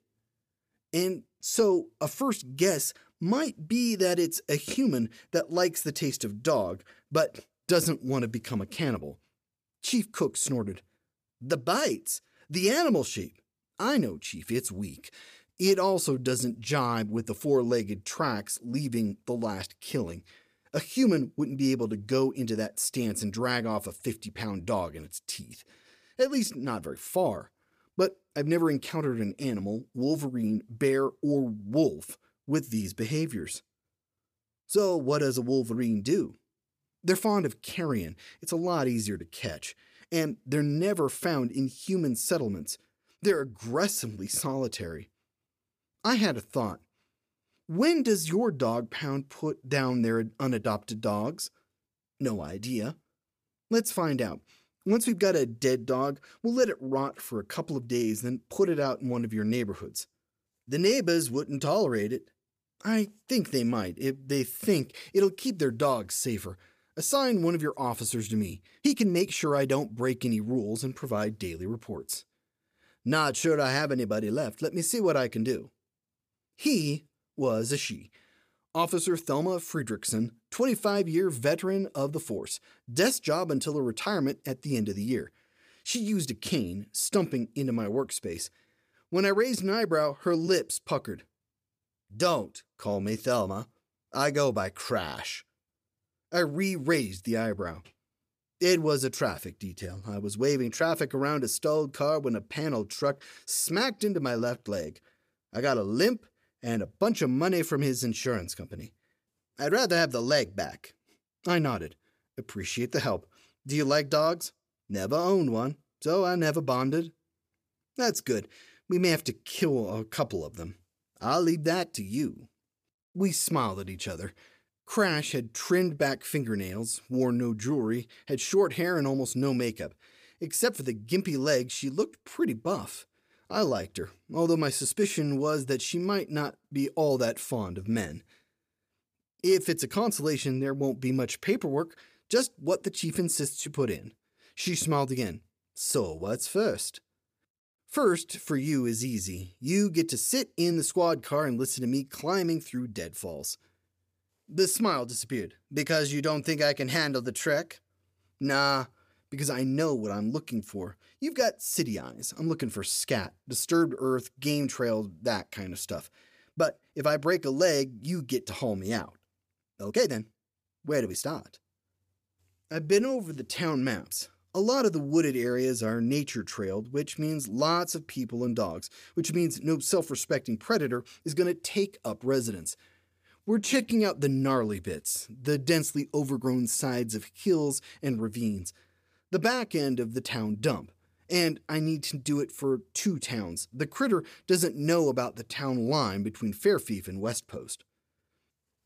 And so a first guess might be that it's a human that likes the taste of dog, but doesn't want to become a cannibal. Chief Cook snorted The bites, the animal shape. I know, Chief, it's weak. It also doesn't jibe with the four legged tracks leaving the last killing. A human wouldn't be able to go into that stance and drag off a 50 pound dog in its teeth, at least not very far. I've never encountered an animal, wolverine, bear, or wolf with these behaviors. So, what does a wolverine do? They're fond of carrion, it's a lot easier to catch, and they're never found in human settlements. They're aggressively solitary. I had a thought when does your dog pound put down their unadopted dogs? No idea. Let's find out. Once we've got a dead dog, we'll let it rot for a couple of days, then put it out in one of your neighborhoods. The neighbors wouldn't tolerate it. I think they might, if they think it'll keep their dogs safer. Assign one of your officers to me. He can make sure I don't break any rules and provide daily reports. Not sure I have anybody left. Let me see what I can do. He was a she. Officer Thelma Friedrichsen, 25 year veteran of the force, desk job until her retirement at the end of the year. She used a cane, stumping into my workspace. When I raised an eyebrow, her lips puckered. Don't call me Thelma. I go by crash. I re raised the eyebrow. It was a traffic detail. I was waving traffic around a stalled car when a panel truck smacked into my left leg. I got a limp, and a bunch of money from his insurance company. I'd rather have the leg back. I nodded. Appreciate the help. Do you like dogs? Never owned one, so I never bonded. That's good. We may have to kill a couple of them. I'll leave that to you. We smiled at each other. Crash had trimmed back fingernails, wore no jewelry, had short hair, and almost no makeup. Except for the gimpy legs, she looked pretty buff. I liked her, although my suspicion was that she might not be all that fond of men. If it's a consolation, there won't be much paperwork. just what the chief insists you put in. She smiled again, so what's first? first for you is easy. You get to sit in the squad car and listen to me climbing through deadfalls. The smile disappeared because you don't think I can handle the trek nah. Because I know what I'm looking for. You've got city eyes. I'm looking for scat, disturbed earth, game trails, that kind of stuff. But if I break a leg, you get to haul me out. Okay, then, where do we start? I've been over the town maps. A lot of the wooded areas are nature trailed, which means lots of people and dogs, which means no self respecting predator is going to take up residence. We're checking out the gnarly bits, the densely overgrown sides of hills and ravines, the back end of the town dump. And I need to do it for two towns. The critter doesn't know about the town line between Fairfief and Westpost.